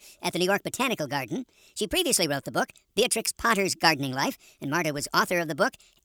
at the New York Botanical Garden. She previously wrote the book, Beatrix Potter's Gardening Life, and Marta was author of the book,